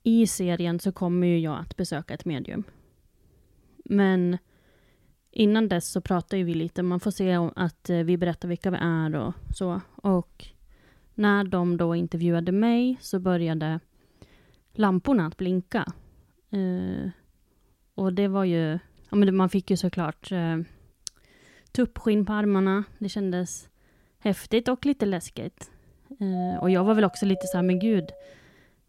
I serien så kommer ju jag att besöka ett medium. Men innan dess så pratade vi lite. Man får se att vi berättar vilka vi är och så. Och När de då intervjuade mig så började lamporna att blinka. Och Det var ju... Man fick ju såklart tuppskinn på armarna. Det kändes häftigt och lite läskigt. Och Jag var väl också lite så här, med gud,